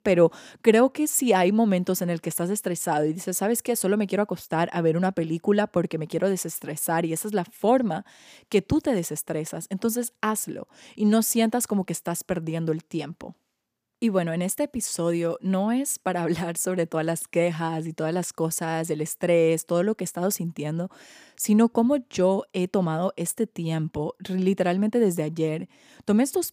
Pero creo que si sí, hay momentos en el que estás estresado y dices, sabes qué, solo me quiero acostar a ver una película porque me quiero desestresar y esa es la forma que tú te desestresas. Entonces, hazlo y no sientas como que estás perdiendo el tiempo. Y bueno, en este episodio no es para hablar sobre todas las quejas y todas las cosas del estrés, todo lo que he estado sintiendo, sino cómo yo he tomado este tiempo, literalmente desde ayer, tomé estos